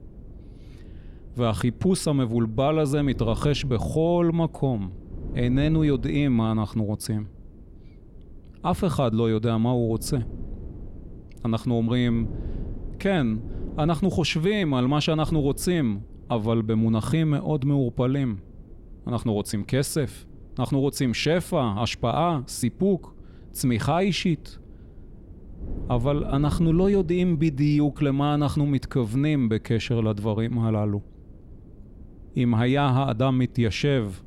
והחיפוש המבולבל הזה מתרחש בכל מקום. איננו יודעים מה אנחנו רוצים. אף אחד לא יודע מה הוא רוצה. אנחנו אומרים, כן, אנחנו חושבים על מה שאנחנו רוצים, אבל במונחים מאוד מעורפלים. אנחנו רוצים כסף, אנחנו רוצים שפע, השפעה, סיפוק, צמיחה אישית, אבל אנחנו לא יודעים בדיוק למה אנחנו מתכוונים בקשר לדברים הללו. אם היה האדם מתיישב